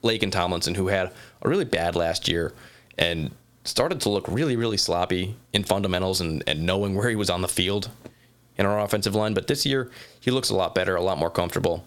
Lake and Tomlinson, who had a really bad last year and started to look really, really sloppy in fundamentals and, and knowing where he was on the field in our offensive line. But this year he looks a lot better, a lot more comfortable.